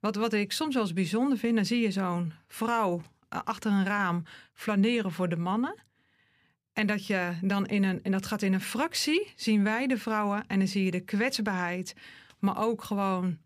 wat, wat ik soms wel eens bijzonder vind, dan zie je zo'n vrouw achter een raam flaneren voor de mannen. En dat, je dan in een, en dat gaat in een fractie, zien wij de vrouwen en dan zie je de kwetsbaarheid, maar ook gewoon